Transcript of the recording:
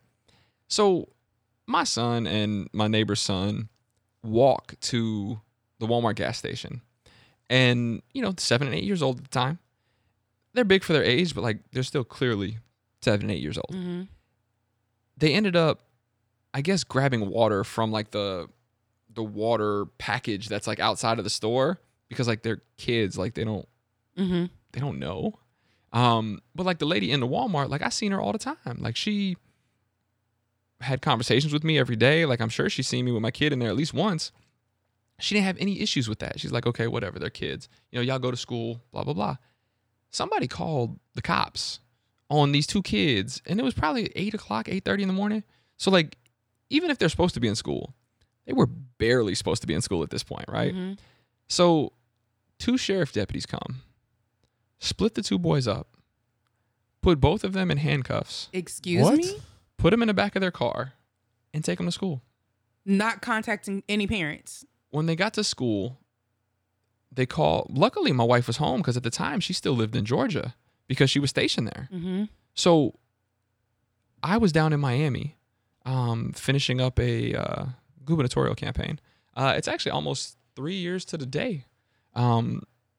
so my son and my neighbor's son walk to the Walmart gas station and you know 7 and 8 years old at the time they're big for their age but like they're still clearly 7 and 8 years old mm-hmm. they ended up i guess grabbing water from like the the water package that's like outside of the store because like they're kids, like they don't, mm-hmm. they don't know. Um, but like the lady in the Walmart, like I seen her all the time. Like she had conversations with me every day. Like I'm sure she's seen me with my kid in there at least once. She didn't have any issues with that. She's like, okay, whatever. They're kids, you know. Y'all go to school, blah blah blah. Somebody called the cops on these two kids, and it was probably eight o'clock, eight thirty in the morning. So like, even if they're supposed to be in school, they were barely supposed to be in school at this point, right? Mm-hmm. So. Two sheriff deputies come, split the two boys up, put both of them in handcuffs. Excuse what? me? Put them in the back of their car and take them to school. Not contacting any parents. When they got to school, they call. Luckily, my wife was home because at the time she still lived in Georgia because she was stationed there. Mm-hmm. So I was down in Miami um, finishing up a uh, gubernatorial campaign. Uh, it's actually almost three years to the day. Um,